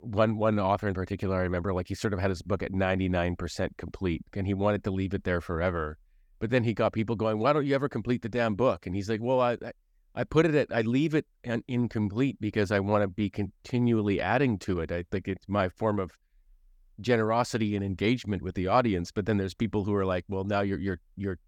one one author in particular. I remember like he sort of had his book at ninety nine percent complete, and he wanted to leave it there forever. But then he got people going, "Why don't you ever complete the damn book?" And he's like, "Well, I." I I put it at I leave it an incomplete because I want to be continually adding to it. I think it's my form of generosity and engagement with the audience. But then there's people who are like, "Well, now you're you're you're